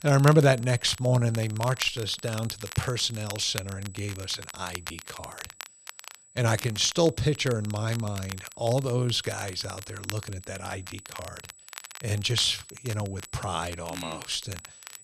and I remember that next morning, they marched us down to the personnel center and gave us an ID card. And I can still picture in my mind all those guys out there looking at that ID card. And just, you know, with pride almost. And,